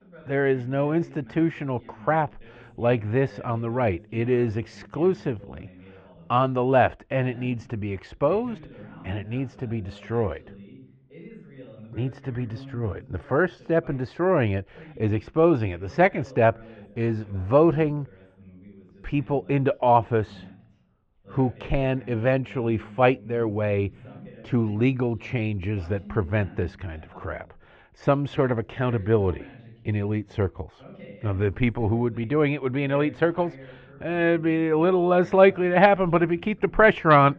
there is no institutional crap like this on the right it is exclusively on the left and it needs to be exposed and it needs to be destroyed it needs to be destroyed and the first step in destroying it is exposing it the second step is voting people into office who can eventually fight their way to legal changes that prevent this kind of crap some sort of accountability in elite circles now the people who would be doing it would be in elite circles it'd be a little less likely to happen but if you keep the pressure on